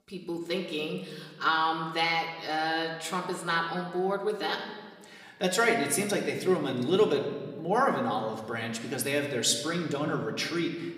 people thinking um, that uh, trump is not on board with them that's right. And it seems like they threw him a little bit more of an olive branch because they have their spring donor retreat